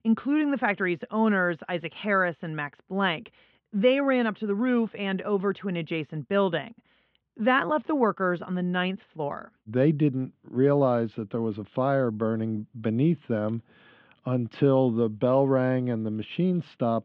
including the factory's owners, Isaac Harris and Max Blank. They ran up to the roof and over to an adjacent building. That left the workers on the ninth floor. They didn't realize that there was a fire burning beneath them until the bell rang and the machine